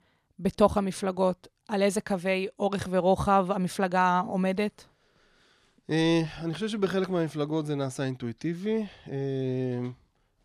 בתוך המפלגות על איזה קווי אורך ורוחב המפלגה עומדת? Ee, אני חושב שבחלק מהמפלגות זה נעשה אינטואיטיבי.